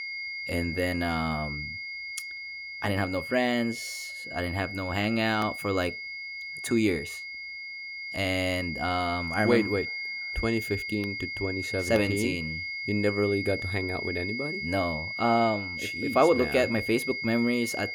and then um, I didn't have no friends. I didn't have no hangout for like two years, and um, I wait, mem- wait, twenty fifteen to twenty seventeen. You never really got to hang out with anybody. No. Um, Jeez, if I would man. look at my Facebook memories, I